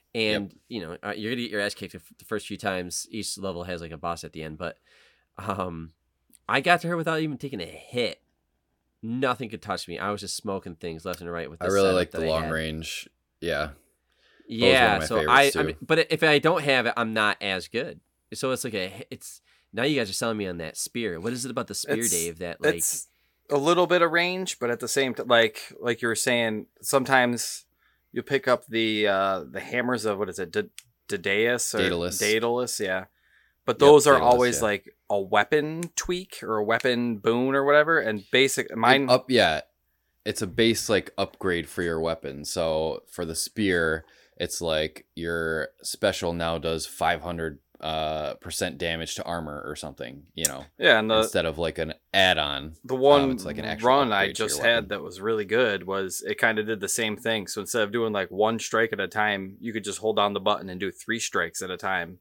and yep. you know you're gonna get your ass kicked the first few times. Each level has like a boss at the end, but um I got to her without even taking a hit. Nothing could touch me. I was just smoking things left and right. With the I really like the I long had. range, yeah, yeah. So I, I mean, but if I don't have it, I'm not as good. So it's like a it's now you guys are selling me on that spear. What is it about the spear, it's, Dave? That like it's a little bit of range, but at the same time, like like you were saying, sometimes you pick up the uh the hammers of what is it, D- Dadeus or Daedalus. Daedalus, Yeah, but those yep, are Daedalus, always yeah. like a weapon tweak or a weapon boon or whatever. And basic mine up, yeah, it's a base like upgrade for your weapon. So for the spear, it's like your special now does five hundred uh percent damage to armor or something you know yeah and the, instead of like an add-on the one um, it's like an run i just had weapon. that was really good was it kind of did the same thing so instead of doing like one strike at a time you could just hold down the button and do three strikes at a time